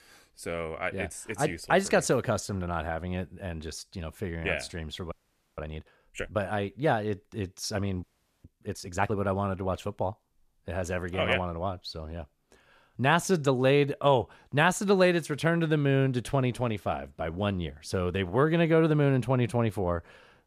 So I, yeah. it's it's I, useful. I just got so accustomed to not having it and just you know figuring yeah. out streams for what I need. Sure. But I yeah it it's I mean it's exactly what I wanted to watch football. It has every game oh, yeah. I wanted to watch. So yeah. NASA delayed. Oh, NASA delayed its return to the moon to 2025 by one year. So they were going to go to the moon in